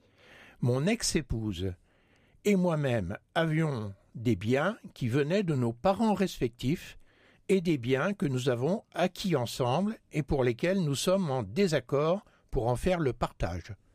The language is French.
Mon ex-épouse et moi-même avions des biens qui venaient de nos parents respectifs et des biens que nous avons acquis ensemble et pour lesquels nous sommes en désaccord pour en faire le partage.